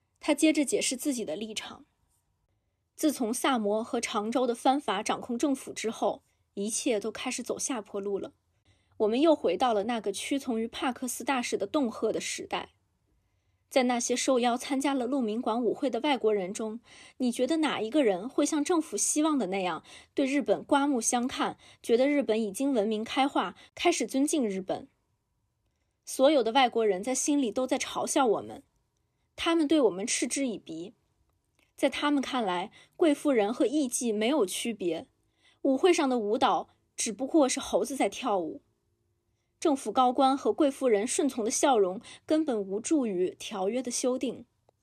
他接着解释自己的立场：自从萨摩和长州的藩法掌控政府之后。一切都开始走下坡路了，我们又回到了那个屈从于帕克斯大使的恫吓的时代。在那些受邀参加了鹿鸣馆舞会的外国人中，你觉得哪一个人会像政府希望的那样对日本刮目相看，觉得日本已经文明开化，开始尊敬日本？所有的外国人在心里都在嘲笑我们，他们对我们嗤之以鼻，在他们看来，贵妇人和艺妓没有区别。舞会上的舞蹈只不过是猴子在跳舞，政府高官和贵妇人顺从的笑容根本无助于条约的修订